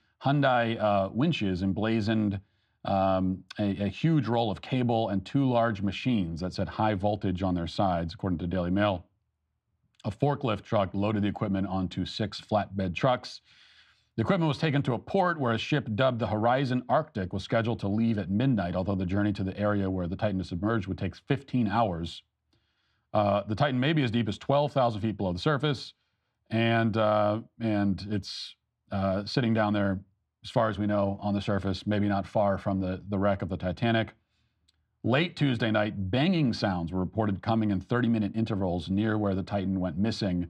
Hyundai uh, winches emblazoned. Um, a, a huge roll of cable and two large machines that set high voltage on their sides, according to Daily Mail. A forklift truck loaded the equipment onto six flatbed trucks. The equipment was taken to a port where a ship dubbed the Horizon Arctic was scheduled to leave at midnight, although the journey to the area where the Titan is submerged would take 15 hours. Uh, the Titan may be as deep as 12,000 feet below the surface, and, uh, and it's uh, sitting down there as far as we know, on the surface, maybe not far from the the wreck of the titanic. late tuesday night, banging sounds were reported coming in 30-minute intervals near where the titan went missing